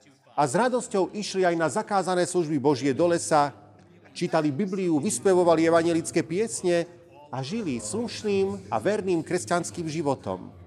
a s radosťou išli aj na zakázané služby Božie do lesa, čítali Bibliu, vyspevovali evangelické piesne a žili slušným a verným kresťanským životom.